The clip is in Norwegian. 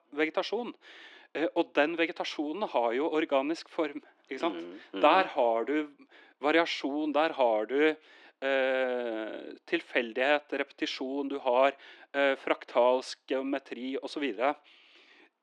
vegetasjon. Og den vegetasjonen har jo organisk form, ikke sant? Mm -hmm. Der har du variasjon, der har du Tilfeldighet, repetisjon Du har fraktalsk geometri osv. Og,